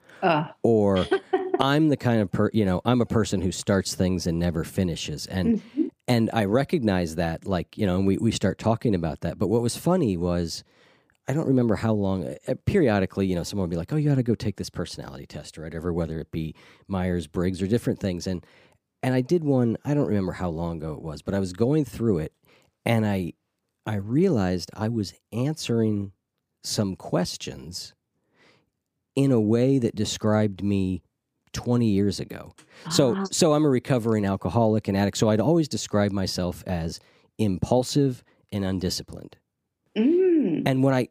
Uh. Or I'm the kind of per, you know, I'm a person who starts things and never finishes. And and I recognize that like, you know, and we we start talking about that. But what was funny was I don't remember how long uh, periodically, you know, someone would be like, "Oh, you got to go take this personality test or whatever whether it be Myers-Briggs or different things." And and I did one, I don't remember how long ago it was, but I was going through it and I I realized I was answering some questions in a way that described me 20 years ago ah. so so I'm a recovering alcoholic and addict so I'd always describe myself as impulsive and undisciplined mm. and when I,